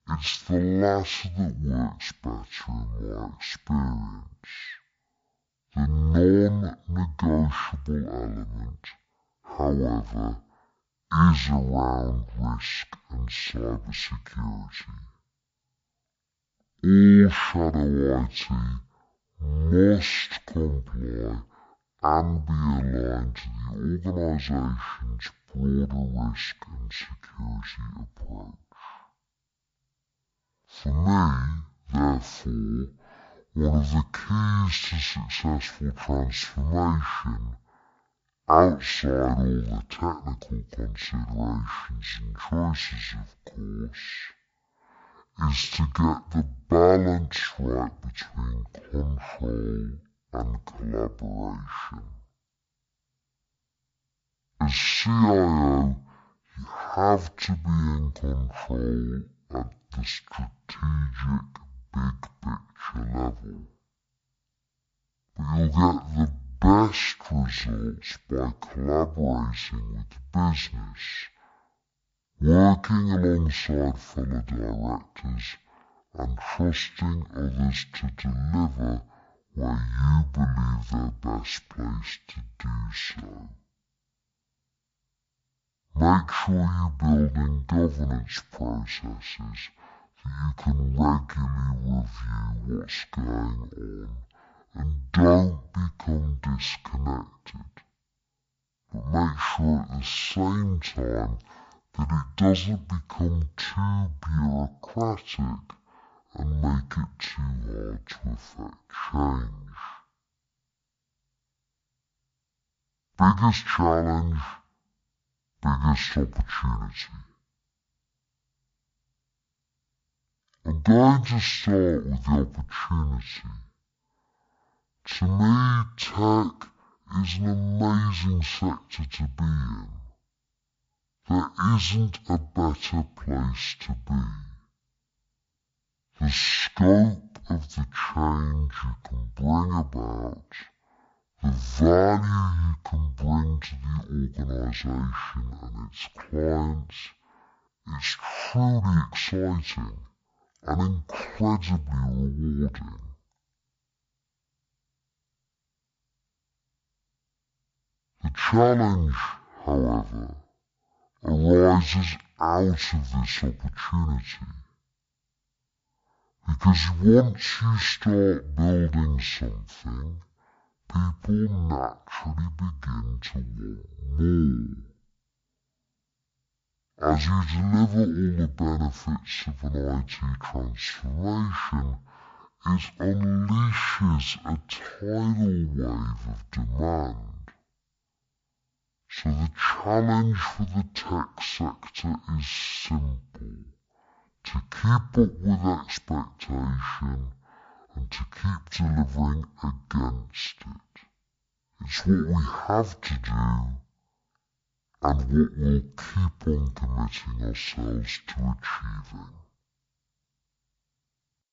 It's the latter that works better in my experience. The non-negotiable element, however, is around risk and cybersecurity. All shadow IT must comply and be aligned to the organization's broader risk and security approach. For me, therefore, one of the keys to successful transformation, outside all the technical considerations and choices, of course, is to get the balance right between control and collaboration. As CIO, you have to be in control at the strategic, big picture level. But you'll get the best results by collaborating with the business. Working alongside fellow directors and trusting others to deliver where you believe they're best placed to do so. Make sure you build in governance processes that you can regularly review what's going on and don't become disconnected. But make sure at the same time that it doesn't become too bureaucratic and make it too hard to affect change. Biggest challenge, biggest opportunity. I'm going to start with the opportunity. To me, tech is an amazing sector to be in there isn't a better place to be the scope of the change you can bring about the value you can bring to the organization and its clients it's truly exciting and incredibly rewarding the challenge however arises out of this opportunity because once you start building something people naturally begin to want more as you deliver all the benefits of an it transformation it unleashes a tidal wave of demand so, the challenge for the tech sector is simple to keep up with expectation and to keep delivering against it. It's what we have to do and what we'll keep on committing ourselves to achieving.